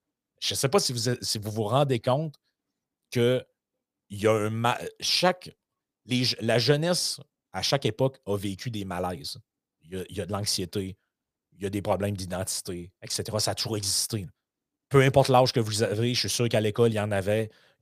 Je ne sais pas si vous, si vous vous rendez compte que y a un ma- chaque, les, la jeunesse, à chaque époque, a vécu des malaises. Il y, y a de l'anxiété, il y a des problèmes d'identité, etc. Ça a toujours existé. Peu importe l'âge que vous avez, je suis sûr qu'à l'école, il y en avait,